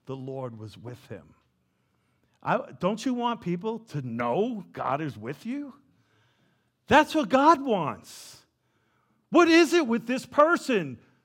the Lord was with him. I, don't you want people to know God is with you? That's what God wants. What is it with this person?